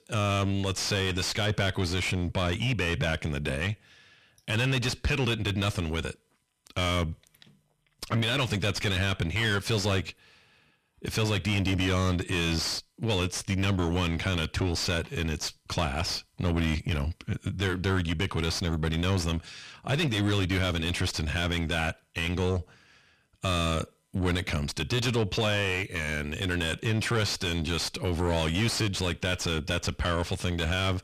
Um, let's say the Skype acquisition by eBay back in the day, and then they just piddled it and did nothing with it. Uh, I mean, I don't think that's going to happen here. It feels like. It feels like D and D Beyond is well; it's the number one kind of tool set in its class. Nobody, you know, they're they're ubiquitous and everybody knows them. I think they really do have an interest in having that angle uh, when it comes to digital play and internet interest and just overall usage. Like that's a that's a powerful thing to have